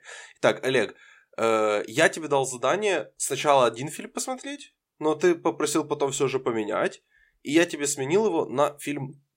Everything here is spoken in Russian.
Итак, Олег, э, я тебе дал задание сначала один фильм посмотреть, но ты попросил потом все же поменять. И я тебе сменил его на фильм